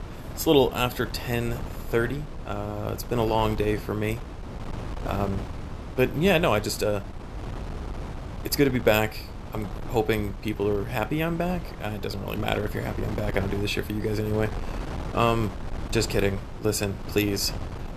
a little after 10.30, uh, it's been a long day for me, um, but yeah, no, I just, uh it's good to be back, I'm hoping people are happy I'm back, uh, it doesn't really matter if you're happy I'm back, I don't do this shit for you guys anyway. Um, Just kidding, listen, please.